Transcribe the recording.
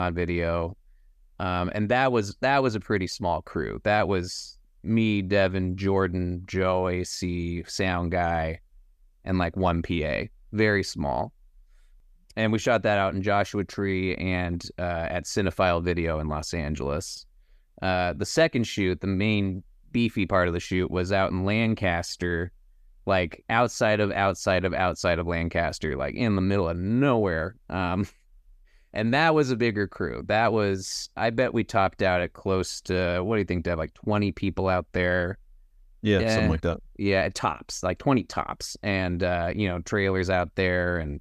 video, um, and that was that was a pretty small crew. That was me, Devin, Jordan, Joe, AC, sound guy and like one PA, very small. And we shot that out in Joshua Tree and uh at Cinephile Video in Los Angeles. Uh the second shoot, the main beefy part of the shoot was out in Lancaster, like outside of outside of outside of Lancaster, like in the middle of nowhere. Um and that was a bigger crew. That was I bet we topped out at close to what do you think to have like twenty people out there? Yeah, uh, something like that. Yeah, tops, like twenty tops. And uh, you know, trailers out there and